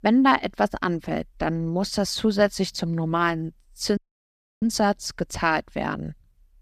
Wenn da etwas anfällt, dann muss das zusätzlich zum normalen Zinssatz gezahlt werden.